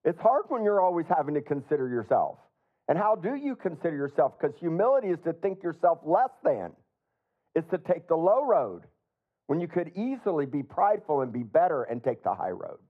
It's hard when you're always having to consider yourself. And how do you consider yourself? Because humility is to think yourself less than, it's to take the low road when you could easily be prideful and be better and take the high road.